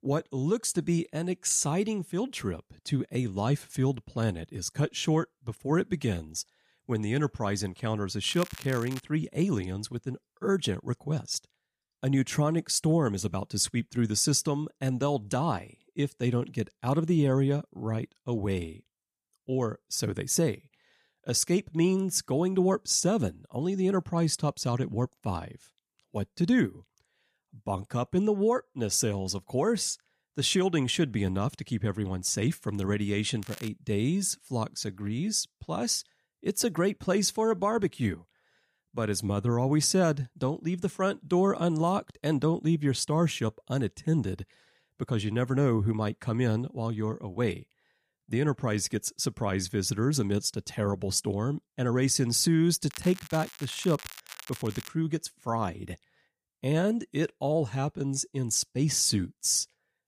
what looks to be an exciting field trip to a life-filled planet is cut short before it begins when the Enterprise encounters a ship carrying three aliens with an urgent request. A neutronic storm is about to sweep through the system, and they'll die if they don't get out of the area right away. Or so they say. Escape means going to Warp 7, only the Enterprise tops out at Warp 5. What to do? Bunk up in the warp nacelles, of course. The shielding should be enough to keep everyone safe from the radiation for eight days, Flox agrees. Plus... It's a great place for a barbecue. But as mother always said, don't leave the front door unlocked and don't leave your starship unattended because you never know who might come in while you're away. The Enterprise gets surprise visitors amidst a terrible storm, and a race ensues to take back the ship before the crew gets fried. And it all happens in spacesuits.